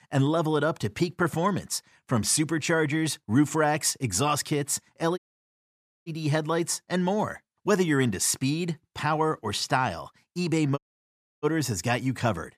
and level it up to peak performance from superchargers, roof racks, exhaust kits, LED headlights, and more. Whether you're into speed, power, or style, eBay Motors has got you covered.